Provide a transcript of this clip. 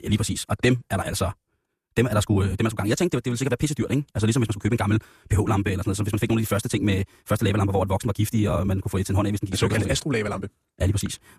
Ja, lige præcis. Og dem er der altså, dem er der sgu gang i. Jeg tænkte, det, det ville sikkert være pisse dyrt, ikke? Altså ligesom hvis man skulle købe en gammel pH-lampe eller sådan noget. Som så hvis man fik nogle af de første ting med første lava hvor et voksen var giftig, og man kunne få et til en hånd af, hvis den gik i stykker. Det er stykke astro lava Ja, lige præcis.